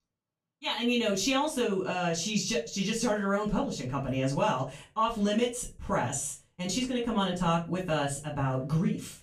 Yeah. And, you know, she also uh, she's j- she just started her own publishing company as well, Off Limits Press. And she's going to come on and talk with us about grief